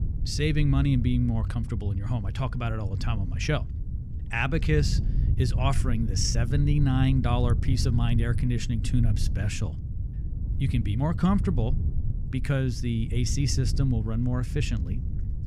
saving money and being more comfortable in your home. I talk about it all the time on my show. Abacus. Is offering the $79 Peace of Mind Air Conditioning Tune Up Special. You can be more comfortable because the AC system will run more efficiently.